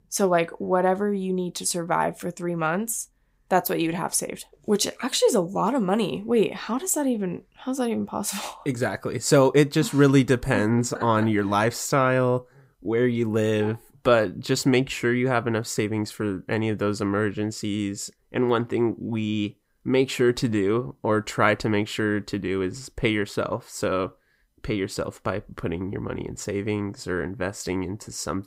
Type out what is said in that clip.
So, like, whatever you need to survive for three months, that's what you would have saved, which actually is a lot of money. Wait, how does that even, how's that even possible? Exactly. So, it just really depends on your lifestyle. Where you live, but just make sure you have enough savings for any of those emergencies. And one thing we make sure to do or try to make sure to do is pay yourself. So pay yourself by putting your money in savings or investing into